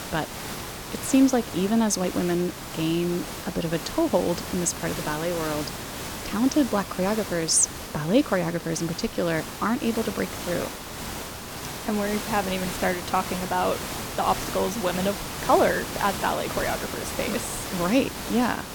But it seems like even as white women gain a bit of a toehold in this part of the ballet world, talented black choreographers, ballet choreographers in particular, aren't able to break through. And we haven't even started talking about the obstacles women of color as ballet choreographers face. Right. Yeah.